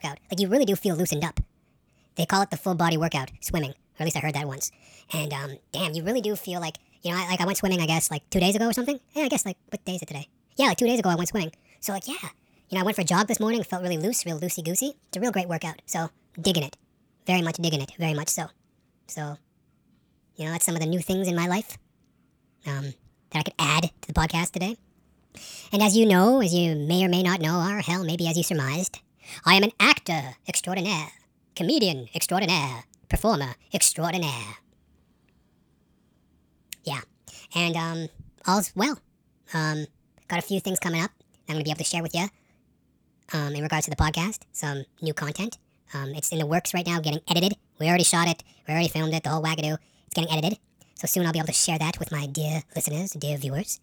like you really do feel loosened up they call it the full body workout swimming or at least i heard that once and um, damn you really do feel like you know i like i went swimming i guess like two days ago or something yeah i guess like what day is it today yeah like two days ago i went swimming so like yeah you know i went for a jog this morning felt really loose real loosey goosey it's a real great workout so digging it very much digging it very much so so you know that's some of the new things in my life um that I could add to the podcast today and as you know as you may or may not know or hell maybe as you surmised i am an actor extraordinaire comedian extraordinaire performer extraordinaire yeah and um all's well um got a few things coming up that i'm gonna be able to share with you um in regards to the podcast some new content um, it's in the works right now getting edited we already shot it we already filmed it the whole wagadoo it's getting edited so soon i'll be able to share that with my dear listeners dear viewers